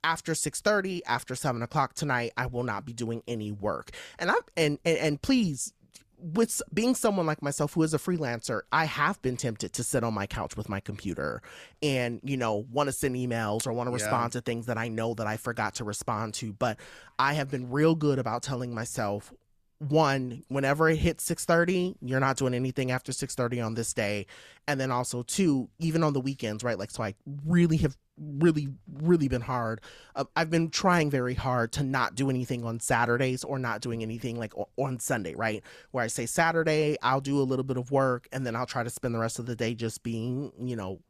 after 6.30, after seven o'clock tonight, I will not be doing any work. And I, and, and, and please, with being someone like myself who is a freelancer, I have been tempted to sit on my couch with my computer, and you know want to send emails or want to yeah. respond to things that I know that I forgot to respond to. But I have been real good about telling myself one, whenever it hits six thirty, you're not doing anything after six thirty on this day, and then also two, even on the weekends, right? Like so, I really have. Really, really been hard. Uh, I've been trying very hard to not do anything on Saturdays or not doing anything like o- on Sunday, right? Where I say, Saturday, I'll do a little bit of work and then I'll try to spend the rest of the day just being, you know,